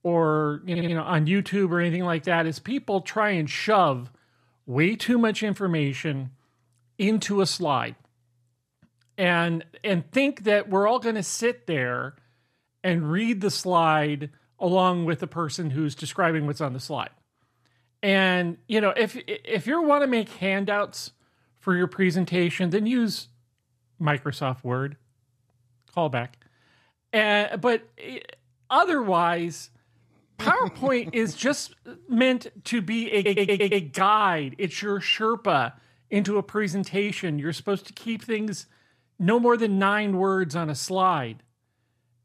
or you know on YouTube or anything like that, is people try and shove way too much information into a slide, and and think that we're all going to sit there and read the slide along with the person who's describing what's on the slide, and you know if if you want to make handouts. For your presentation, then use Microsoft Word callback. Uh, but otherwise, PowerPoint is just meant to be a guide. It's your sherpa into a presentation. You're supposed to keep things no more than nine words on a slide,